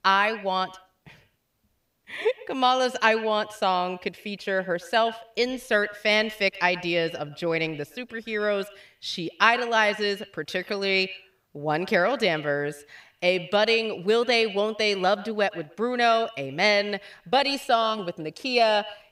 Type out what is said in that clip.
"I want." Kamala's "I want" song could feature herself. Insert fanfic ideas of joining the superheroes she idolizes, particularly. One Carol Danvers, a budding will they won't they love duet with Bruno. Amen, buddy song with Nakia.